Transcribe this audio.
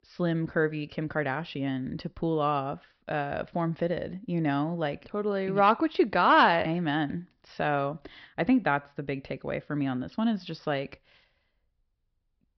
slim, curvy Kim Kardashian to pull off uh, form-fitted. You know, like totally rock what you got. Amen. So, I think that's the big takeaway for me on this one is just like,